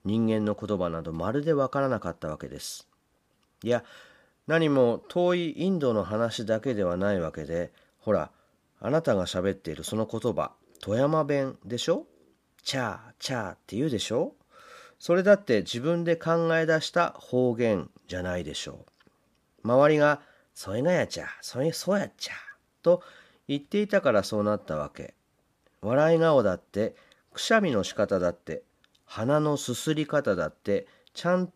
人間の言葉などまるで分からなかったわけです。いや何も遠いインドの話だけではないわけでほらあなたがしゃべっているその言葉「富山弁」でしょ?ち「ちゃーちゃーって言うでしょそれだって自分で考え出した方言じゃないでしょう。周りが「それがやっちゃそれそうやっちゃと言っていたからそうなったわけ。笑い顔だってくしゃみの仕方だって鼻のすすり方だって。ちゃんん